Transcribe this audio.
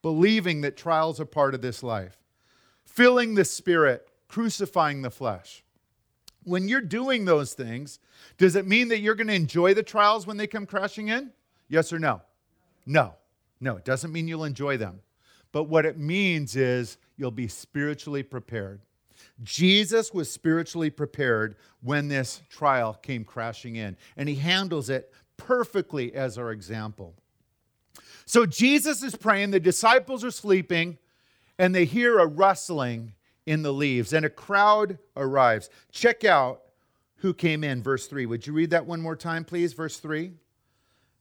believing that trials are part of this life, filling the spirit, crucifying the flesh. When you're doing those things, does it mean that you're going to enjoy the trials when they come crashing in? Yes or no? No. No, it doesn't mean you'll enjoy them. But what it means is you'll be spiritually prepared. Jesus was spiritually prepared when this trial came crashing in, and he handles it perfectly as our example. So Jesus is praying, the disciples are sleeping, and they hear a rustling. In the leaves, and a crowd arrives. Check out who came in, verse 3. Would you read that one more time, please? Verse 3.